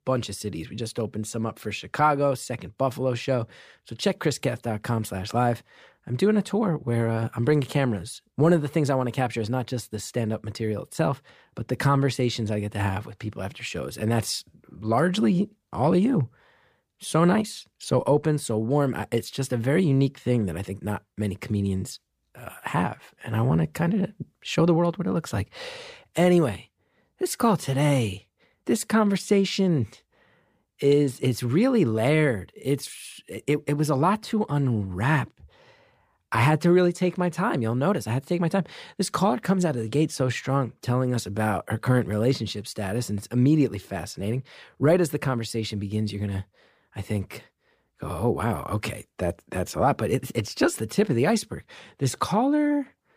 bunch of cities. We just opened some up for Chicago, second Buffalo show. So check chrisgeth.com slash live. I'm doing a tour where uh, I'm bringing cameras. One of the things I want to capture is not just the stand up material itself, but the conversations I get to have with people after shows. And that's largely all of you. So nice, so open, so warm. It's just a very unique thing that I think not many comedians. Uh, have and i want to kind of show the world what it looks like anyway this call today this conversation is it's really layered it's it it was a lot to unwrap i had to really take my time you'll notice i had to take my time this call comes out of the gate so strong telling us about her current relationship status and it's immediately fascinating right as the conversation begins you're going to i think Oh wow, okay. That that's a lot. But it's it's just the tip of the iceberg. This caller